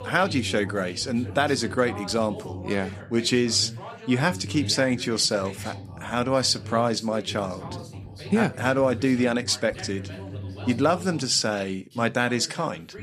how do you show grace? And that is a great example. Yeah. Which is you have to keep saying to yourself. How do I surprise my child? Yeah. How, how do I do the unexpected? You'd love them to say, my dad is kind.